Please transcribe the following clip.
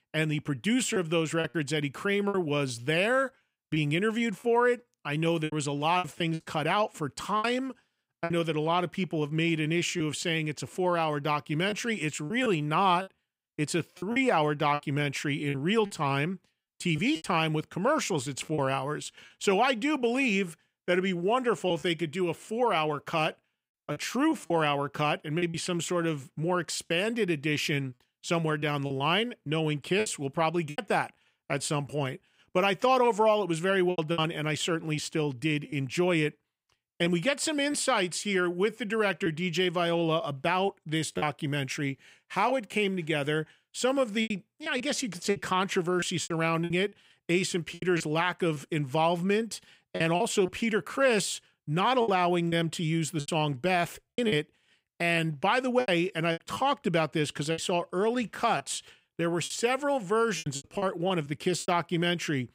And the producer of those records, Eddie Kramer, was there being interviewed for it. I know there was a lot of things cut out for time. I know that a lot of people have made an issue of saying it's a four hour documentary. It's really not. It's a three hour documentary in real time, TV time with commercials, it's four hours. So I do believe. That'd be wonderful if they could do a four-hour cut, a true four-hour cut, and maybe some sort of more expanded edition somewhere down the line. Knowing Kiss, we'll probably get that at some point. But I thought overall it was very well done, and I certainly still did enjoy it. And we get some insights here with the director, DJ Viola, about this documentary, how it came together, some of the, yeah, I guess you could say, controversy surrounding it. Ace and Peter's lack of involvement. And also, Peter Chris not allowing them to use the song Beth in it. And by the way, and I've talked about this because I saw early cuts. There were several versions of part one of the Kiss documentary